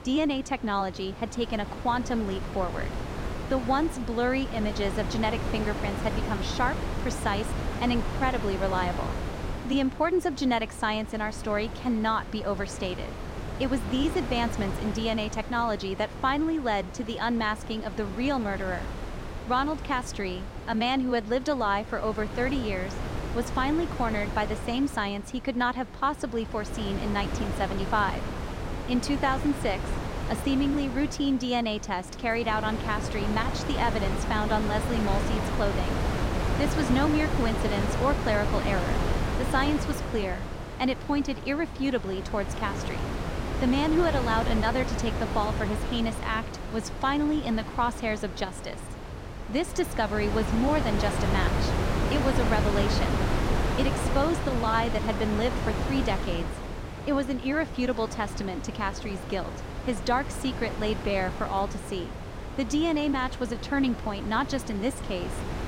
DNA technology had taken a quantum leap forward. The once blurry images of genetic fingerprints had become sharp, precise, and incredibly reliable. The importance of genetic science in our story cannot be overstated. It was these advancements in DNA technology that finally led to the unmasking of the real murderer. Ronald Castri, a man who had lived a lie for over 30 years, was finally cornered by the same science he could not have possibly foreseen in 1975. In 2006, a seemingly routine DNA test carried out on Castry matched the evidence found on Leslie Molseed's clothing. This was no mere coincidence or clerical error. The science was clear, and it pointed irrefutably towards Castry. The man who had allowed another to take the fall for his heinous act was finally in the crosshairs of justice. This discovery was more than just a match, it was a revelation. It exposed the lie that had been lived for three decades. It was an irrefutable testament to Castri's guilt, his dark secret laid bare for all to see. The DNA match was a turning point not just in this case,